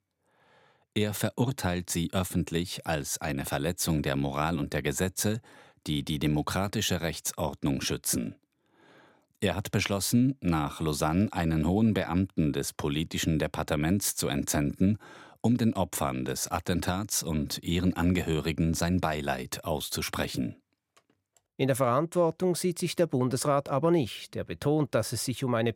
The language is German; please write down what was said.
Er verurteilt sie öffentlich als eine Verletzung der Moral und der Gesetze, die die demokratische Rechtsordnung schützen. Er hat beschlossen, nach Lausanne einen hohen Beamten des politischen Departements zu entsenden, um den Opfern des Attentats und ihren Angehörigen sein Beileid auszusprechen. In der Verantwortung sieht sich der Bundesrat aber nicht. Er betont, dass es sich um eine